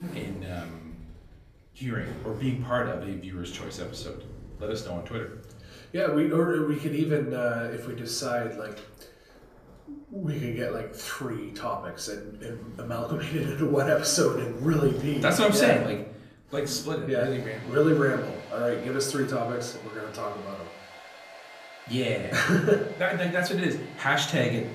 in um hearing or being part of a viewer's choice episode let us know on twitter yeah we or we could even uh if we decide like we could get like three topics and, and amalgamate it into one episode and really be that's what i'm yeah. saying like like split it yeah. really ramble it. really ramble all right give us three topics and we're gonna to talk about them yeah that, that, that's what it is hashtag it